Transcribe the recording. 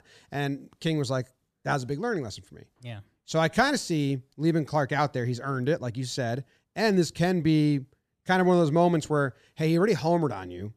And King was like, That was a big learning lesson for me. Yeah. So I kind of see leaving Clark out there. He's earned it, like you said. And this can be kind of one of those moments where hey he already homered on you